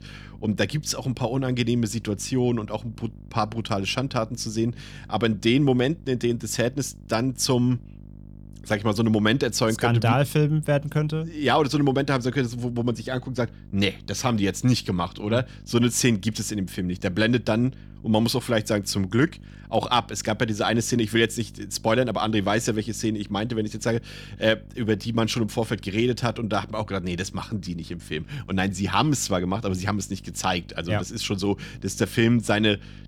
Und da gibt es auch ein paar unangenehme Situationen und auch ein paar brutale Schandtaten zu sehen. Aber in den Momenten, in denen The Sadness dann zum Sag ich mal so eine Moment erzeugen Skandal könnte. Skandalfilm werden könnte. Wie, ja, oder so eine Momente haben, wo man sich anguckt und sagt, nee, das haben die jetzt nicht gemacht, oder so eine Szene gibt es in dem Film nicht. Der blendet dann. Und man muss auch vielleicht sagen, zum Glück auch ab. Es gab ja diese eine Szene, ich will jetzt nicht spoilern, aber André weiß ja, welche Szene ich meinte, wenn ich jetzt sage, äh, über die man schon im Vorfeld geredet hat. Und da hat man auch gedacht, nee, das machen die nicht im Film. Und nein, sie haben es zwar gemacht, aber sie haben es nicht gezeigt. Also, ja. das ist schon so, dass der Film seine